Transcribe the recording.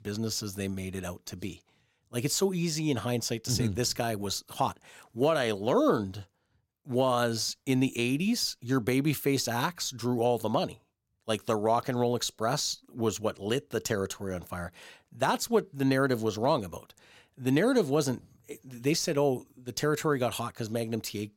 business as they made it out to be. Like it's so easy in hindsight to mm-hmm. say this guy was hot. What I learned. Was in the 80s, your babyface axe drew all the money. Like the Rock and Roll Express was what lit the territory on fire. That's what the narrative was wrong about. The narrative wasn't, they said, oh, the territory got hot because Magnum t